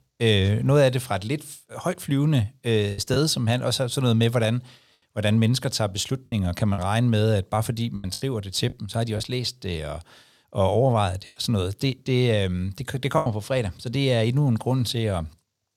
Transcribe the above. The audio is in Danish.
øh, noget af det fra et lidt f- højt flyvende øh, sted, som han også har sådan noget med, hvordan, hvordan mennesker tager beslutninger. Kan man regne med, at bare fordi man skriver det til dem, så har de også læst det og, og overvejet det og sådan noget. Det, det, øh, det, det kommer på fredag, så det er endnu en grund til at,